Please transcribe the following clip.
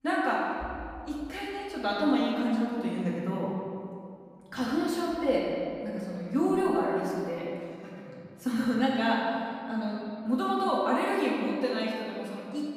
なんか、一回ね、ちょっと頭いい感じのこと言うんだけど、花粉症って、なんかその容量があるらしくて そのもともとアレルギーを持ってない人でもその一